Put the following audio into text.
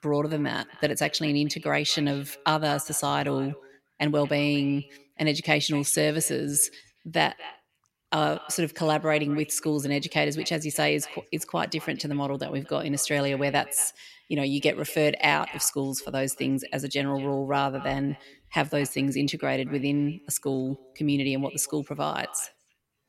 broader than that that it's actually an integration of other societal and wellbeing and educational services that are sort of collaborating with schools and educators which as you say is qu- is quite different to the model that we've got in Australia where that's you know you get referred out of schools for those things as a general rule rather than have those things integrated within a school community and what the school provides.